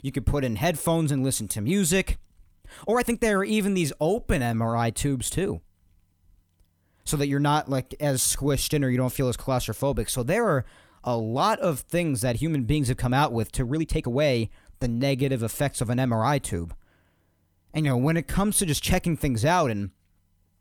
you could put in headphones and listen to music or i think there are even these open mri tubes too so, that you're not like as squished in or you don't feel as claustrophobic. So, there are a lot of things that human beings have come out with to really take away the negative effects of an MRI tube. And, you know, when it comes to just checking things out and